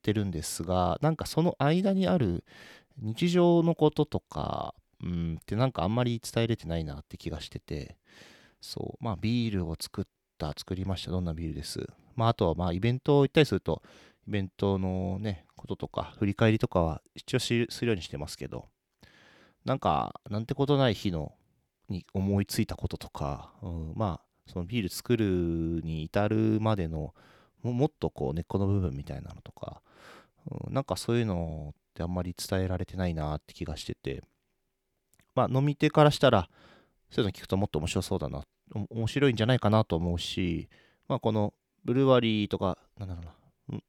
てるんですがなんかその間にある日常のこととかうんってなんかあんまり伝えれてないなって気がしててそうまあビールを作った作りましたどんなビールですまああとはまあイベントを行ったりするとイベントのねこととか振り返りとかは視聴するようにしてますけどなん,かなんてことない日のに思いついたこととかうんまあそのビール作るに至るまでのもっとこう根っこの部分みたいなのとかうんなんかそういうのってあんまり伝えられてないなって気がしててまあ飲み手からしたらそういうの聞くともっと面白そうだな面白いんじゃないかなと思うしまあこのブルワリーとかだろうな,んな,んなんん